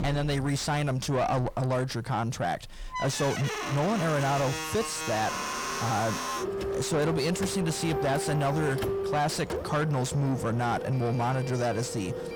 and then they re-sign them to a, a larger contract. Uh, so Nolan Arenado fits that. Uh, so it'll be interesting to see if that's another classic Cardinals move or not, and we'll monitor that as the